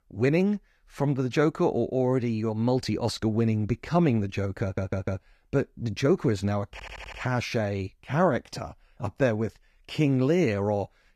winning from the Joker or already your multi Oscar winning becoming the Joker. But the Joker is now a cache character up there with. King Lear or